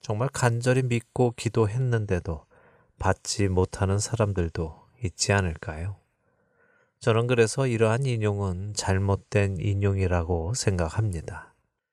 정말 간절히 믿고 기도했는데도 받지 못하는 사람들도. 있지 않을까요? 저는 그래서 이러한 인용은 잘못된 인용이라고 생각합니다.